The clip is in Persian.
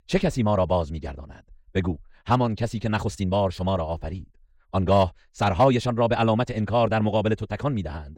چه کسی ما را باز می گرداند؟ بگو همان کسی که نخستین بار شما را آفرید آنگاه سرهایشان را به علامت انکار در مقابل تو تکان می دهند